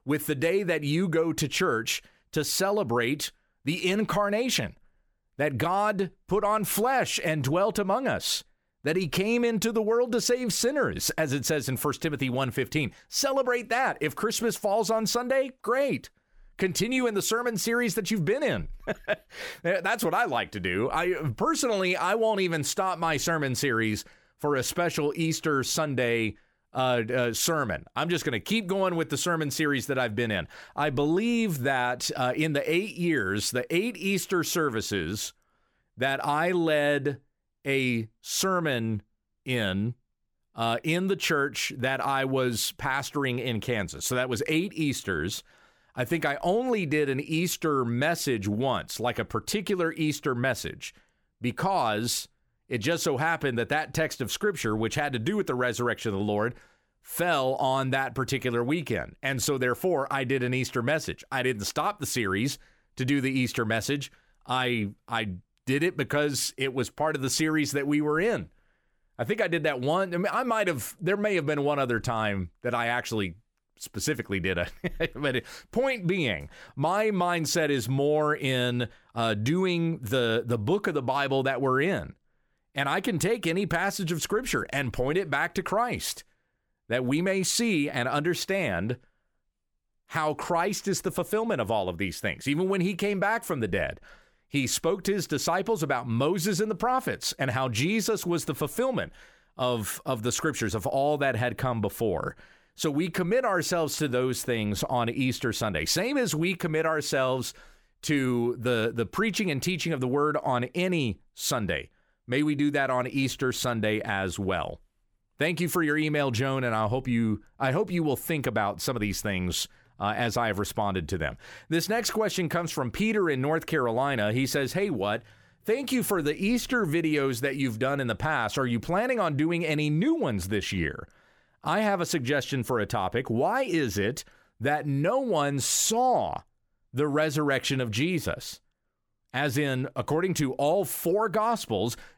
with the day that you go to church to celebrate the incarnation? that god put on flesh and dwelt among us that he came into the world to save sinners as it says in First timothy 1 timothy 1.15 celebrate that if christmas falls on sunday great continue in the sermon series that you've been in that's what i like to do i personally i won't even stop my sermon series for a special easter sunday a uh, uh, sermon i'm just going to keep going with the sermon series that i've been in i believe that uh, in the eight years the eight easter services that i led a sermon in uh, in the church that i was pastoring in kansas so that was eight easters i think i only did an easter message once like a particular easter message because it just so happened that that text of scripture, which had to do with the resurrection of the Lord, fell on that particular weekend. And so, therefore, I did an Easter message. I didn't stop the series to do the Easter message. I I did it because it was part of the series that we were in. I think I did that one. I might have, there may have been one other time that I actually specifically did it. but point being, my mindset is more in uh, doing the the book of the Bible that we're in. And I can take any passage of scripture and point it back to Christ that we may see and understand how Christ is the fulfillment of all of these things. Even when he came back from the dead, he spoke to his disciples about Moses and the prophets and how Jesus was the fulfillment of, of the scriptures, of all that had come before. So we commit ourselves to those things on Easter Sunday, same as we commit ourselves to the, the preaching and teaching of the word on any Sunday. May we do that on Easter Sunday as well? Thank you for your email, Joan, and I hope you, I hope you will think about some of these things uh, as I have responded to them. This next question comes from Peter in North Carolina. He says, Hey, what? Thank you for the Easter videos that you've done in the past. Are you planning on doing any new ones this year? I have a suggestion for a topic. Why is it that no one saw the resurrection of Jesus? As in, according to all four gospels,